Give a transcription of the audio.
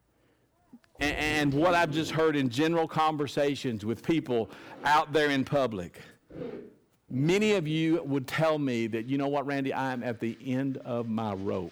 and, and what I've just heard in general conversations with people out there in public, many of you would tell me that, you know what, Randy, I'm at the end of my